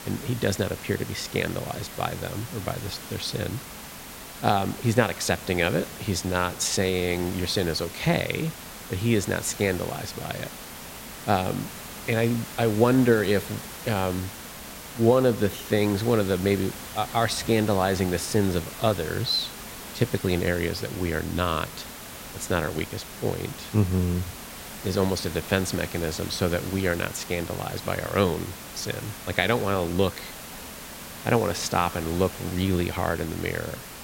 and he does not appear to be scandalized by them or by this, their sin. Um, he's not accepting of it. He's not saying your sin is okay, but he is not scandalized by it. Um, and I, I wonder if um, one of the things, one of the maybe our scandalizing the sins of others, Typically, in areas that we are not, that's not our weakest point, mm-hmm. is almost a defense mechanism so that we are not scandalized by our own sin. Like, I don't want to look, I don't want to stop and look really hard in the mirror.